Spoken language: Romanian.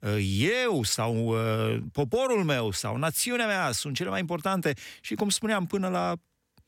Eu sau poporul meu sau națiunea mea sunt cele mai importante și, cum spuneam, până la